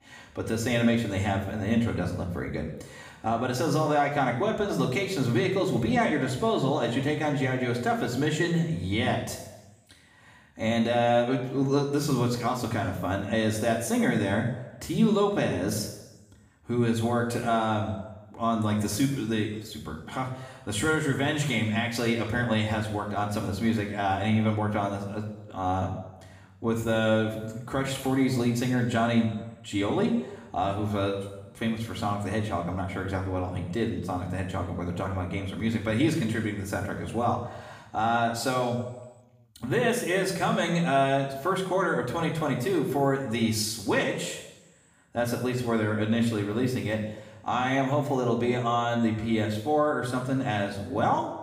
but this animation they have in the intro doesn't look very good. Uh, but it says all the iconic weapons, locations, and vehicles will be at your disposal as you take on GI Joe's toughest mission yet and uh, this is what's also kind of fun is that singer there t lopez who has worked um, on like the super the super huh, the shredder's revenge game actually apparently has worked on some of this music uh, and he even worked on this uh, uh, with the uh, crush 40s lead singer johnny gioli uh, who's uh, famous for sonic the hedgehog i'm not sure exactly what all he did in sonic the hedgehog and whether they're talking about games or music but he is contributing to the soundtrack as well uh, so this is coming uh, first quarter of 2022 for the Switch. That's at least where they're initially releasing it. I am hopeful it'll be on the PS4 or something as well